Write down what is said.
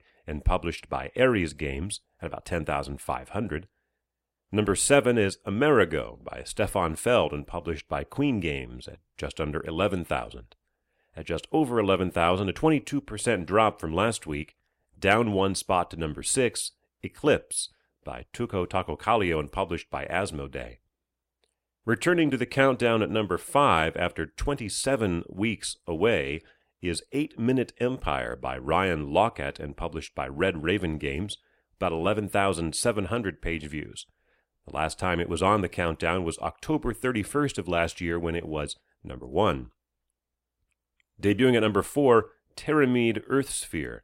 and published by Ares Games, at about 10,500. Number 7 is Amerigo by Stefan Feld, and published by Queen Games, at just under 11,000. At just over 11,000, a 22% drop from last week, down one spot to number 6, Eclipse, by Tuco Tacocalio and published by Asmodee. Returning to the countdown at number 5, after 27 weeks away, is 8-Minute Empire by Ryan Lockett and published by Red Raven Games, about 11,700 page views. The last time it was on the countdown was October 31st of last year when it was number 1. Debuting at number 4, Earth Earthsphere.